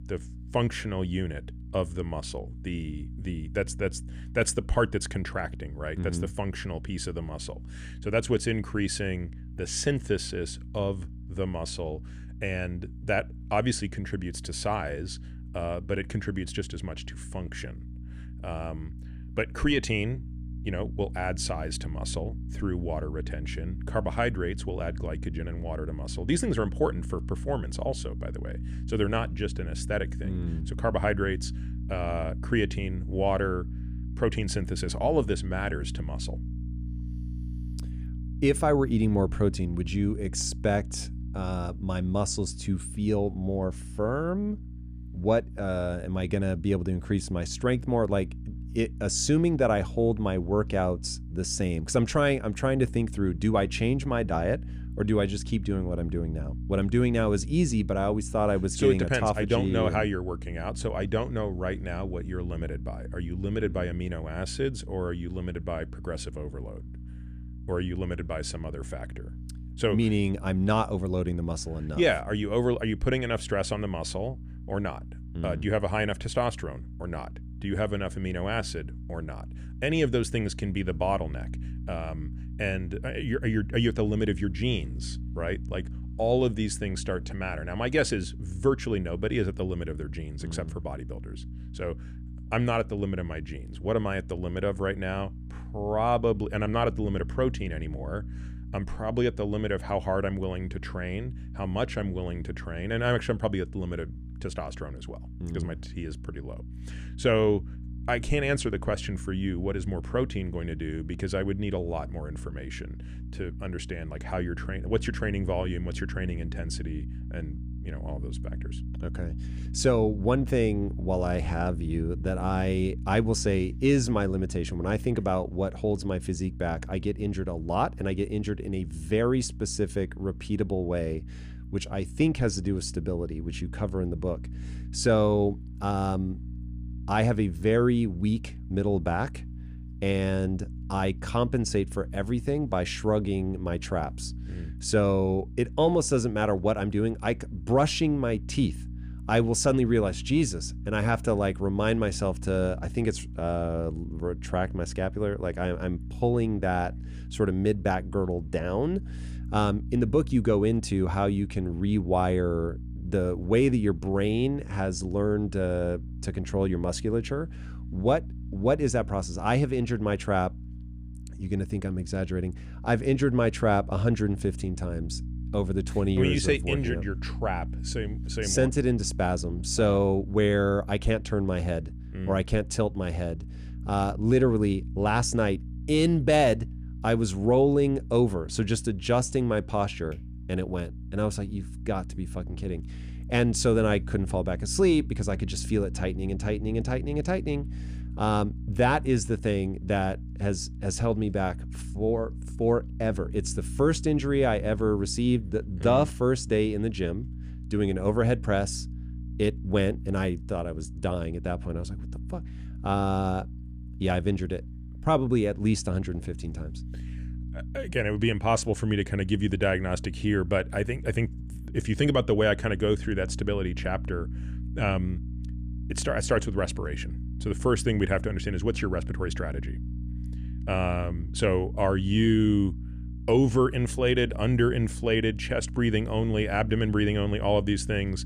the functional unit of the muscle, the the that's that's that's the part that's contracting, right? Mm-hmm. That's the functional piece of the muscle. So that's what's increasing the synthesis of the muscle, and that obviously contributes to size, uh, but it contributes just as much to function. Um, but creatine. You know, will add size to muscle through water retention. Carbohydrates will add glycogen and water to muscle. These things are important for performance, also, by the way. So they're not just an aesthetic thing. Mm. So, carbohydrates, uh, creatine, water, protein synthesis, all of this matters to muscle. If I were eating more protein, would you expect uh, my muscles to feel more firm? What uh, am I gonna be able to increase my strength more? Like, it, assuming that I hold my workouts the same, because I'm trying. I'm trying to think through: Do I change my diet, or do I just keep doing what I'm doing now? What I'm doing now is easy, but I always thought I was doing. So getting it depends. I don't know and, how you're working out, so I don't know right now what you're limited by. Are you limited by amino acids, or are you limited by progressive overload, or are you limited by some other factor? So, meaning I'm not overloading the muscle enough. Yeah. Are you over? Are you putting enough stress on the muscle? Or not? Mm. Uh, do you have a high enough testosterone, or not? Do you have enough amino acid, or not? Any of those things can be the bottleneck. Um, and are you at the limit of your genes, right? Like all of these things start to matter. Now, my guess is virtually nobody is at the limit of their genes, mm. except for bodybuilders. So, I'm not at the limit of my genes. What am I at the limit of right now? Probably. And I'm not at the limit of protein anymore. I'm probably at the limit of how hard I'm willing to train, how much I'm willing to train. And I'm actually I'm probably at the limit of testosterone as well because mm. my T is pretty low. So, I can't answer the question for you what is more protein going to do because I would need a lot more information to understand like how you're training, what's your training volume, what's your training intensity and, you know, all of those factors. Okay. So, one thing while I have you that I I will say is my limitation when I think about what holds my physique back, I get injured a lot and I get injured in a very specific repeatable way which i think has to do with stability which you cover in the book so um, i have a very weak middle back and i compensate for everything by shrugging my traps mm. so it almost doesn't matter what i'm doing i brushing my teeth i will suddenly realize jesus and i have to like remind myself to i think it's uh retract my scapular like I, i'm pulling that sort of mid back girdle down um, in the book, you go into how you can rewire the way that your brain has learned uh, to control your musculature. What what is that process? I have injured my trap. You're gonna think I'm exaggerating. I've injured my trap 115 times over the 20 years. When you of say injured up. your trap, same same. Sent it into spasm, so where I can't turn my head mm. or I can't tilt my head. Uh, literally last night in bed i was rolling over so just adjusting my posture and it went and i was like you've got to be fucking kidding and so then i couldn't fall back asleep because i could just feel it tightening and tightening and tightening and tightening um, that is the thing that has has held me back for forever it's the first injury i ever received the, mm-hmm. the first day in the gym doing an overhead press it went and i thought i was dying at that point i was like what the fuck uh, yeah i've injured it Probably at least 115 times. Again, it would be impossible for me to kind of give you the diagnostic here, but I think, I think if you think about the way I kind of go through that stability chapter, um, it, start, it starts with respiration. So the first thing we'd have to understand is what's your respiratory strategy? Um, so are you over-inflated under-inflated chest breathing only abdomen breathing only all of these things